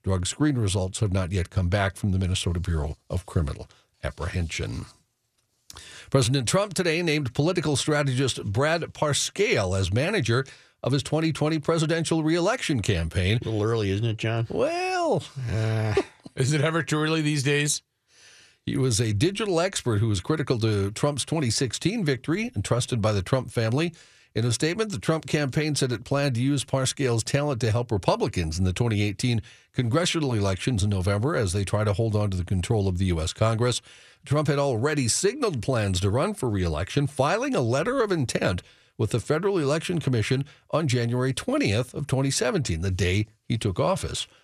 drug screen results, have not yet come back from the Minnesota Bureau of Criminal Apprehension president trump today named political strategist brad parscale as manager of his 2020 presidential reelection campaign. a little early isn't it john well uh. is it ever too early these days he was a digital expert who was critical to trump's 2016 victory and trusted by the trump family in a statement the trump campaign said it planned to use parscale's talent to help republicans in the 2018 congressional elections in november as they try to hold on to the control of the u.s. congress. Trump had already signaled plans to run for re-election, filing a letter of intent with the Federal Election Commission on January 20th of 2017, the day he took office.